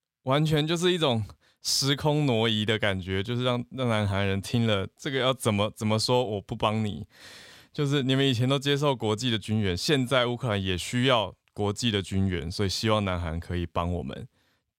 完全就是一种时空挪移的感觉，就是让让南韩人听了这个要怎么怎么说我不帮你，就是你们以前都接受国际的军援，现在乌克兰也需要国际的军援，所以希望南韩可以帮我们。